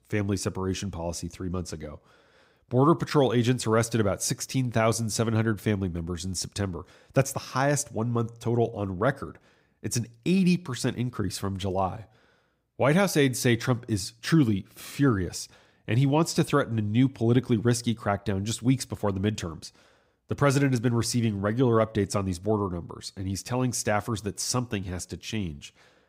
family separation policy three months ago. Border Patrol agents arrested about 16,700 family members in September. That's the highest one month total on record. It's an 80% increase from July. White House aides say Trump is truly furious, and he wants to threaten a new politically risky crackdown just weeks before the midterms. The president has been receiving regular updates on these border numbers, and he's telling staffers that something has to change.